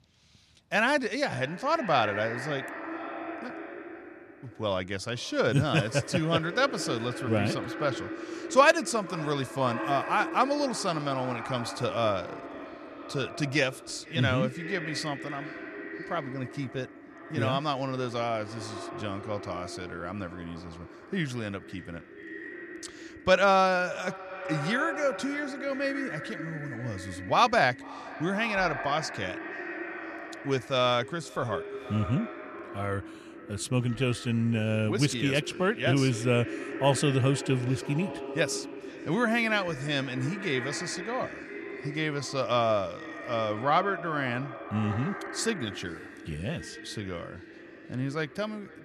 And I did, yeah, I hadn't thought about it. I was like, "Well, I guess I should. huh? It's the 200th episode. Let's review right? something special." So I did something really fun. Uh, I, I'm a little sentimental when it comes to uh, to, to gifts. You mm-hmm. know, if you give me something, I'm probably going to keep it. You yeah. know, I'm not one of those. Ah, oh, this is junk. I'll toss it, or I'm never going to use this one. I usually end up keeping it. But uh, a year ago, two years ago, maybe I can't remember when it was. It Was a while back we were hanging out at Boscat with uh, Christopher Hart, mm-hmm. our uh, smoking, and toasting and, uh, whiskey, whiskey expert, expert yes. who is uh, also the host of Whiskey Neat. Yes, and we were hanging out with him, and he gave us a cigar. He gave us a, a, a Robert Duran mm-hmm. signature, yes, cigar, and he's like, "Tell me,